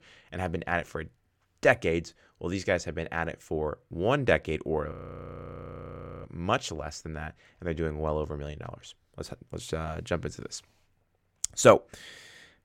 and have been at it for decades. Well, these guys have been at it for one decade or much less than that, and they're doing well over a million dollars. Let's let's uh, jump into this. So,